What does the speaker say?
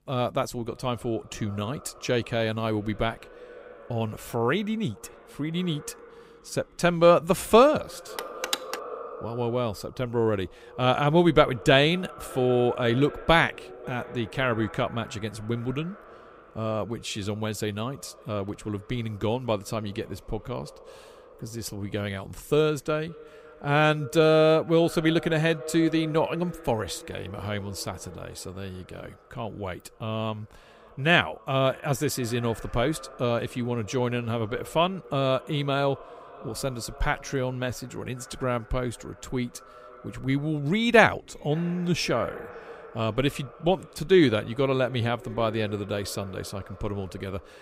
that's all we've got time for tonight. J.K. and I will be back on Friday Neat, Friday night, September the first. Well, well, well. September already, uh, and we'll be back with Dane for a look back at the Caribou Cup match against Wimbledon. Uh, which is on Wednesday night, uh, which will have been and gone by the time you get this podcast, because this will be going out on Thursday. And uh, we'll also be looking ahead to the Nottingham Forest game at home on Saturday. So there you go. Can't wait. Um, now, uh, as this is in off the post, uh, if you want to join in and have a bit of fun, uh, email or send us a Patreon message or an Instagram post or a tweet, which we will read out on the show. Uh, but if you want to do that, you've got to let me have them by the end of the day, Sunday, so I can put them all together.